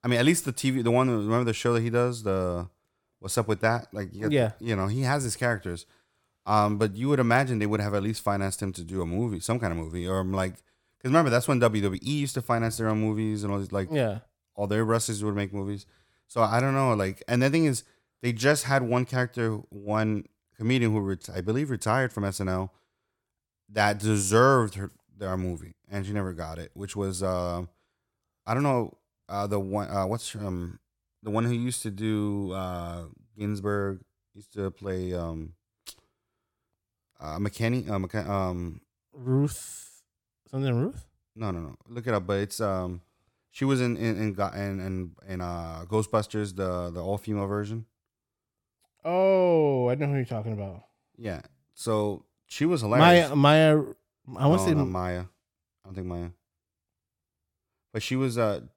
I mean at least the TV the one remember the show that he does, the What's Up With That? Like you, Yeah, you know, he has his characters. Um, but you would imagine they would have at least financed him to do a movie, some kind of movie, or um, like because remember that's when WWE used to finance their own movies and all these like yeah, all their wrestlers would make movies. So I don't know like and the thing is they just had one character, one comedian who reti- I believe retired from SNL that deserved her, their movie and she never got it, which was uh, I don't know uh the one uh what's her, um the one who used to do uh Ginsburg used to play. um uh, McKinney, uh, um Ruth, something Ruth. No, no, no. Look it up. But it's um, she was in in in, in, in uh, Ghostbusters the the all female version. Oh, I know who you're talking about. Yeah, so she was hilarious. Maya, Maya. I no, want to say the, Maya. I don't think Maya. But she was uh,